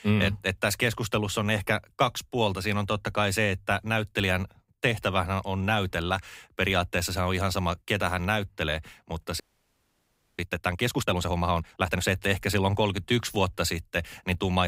Mm. Että et tässä keskustelussa on ehkä kaksi puolta, siinä on totta kai se, että näyttelijän Tehtävähän on näytellä. Periaatteessa se on ihan sama, ketä hän näyttelee, mutta sitten tämän keskustelun se hommahan on lähtenyt se, että ehkä silloin 31 vuotta sitten, niin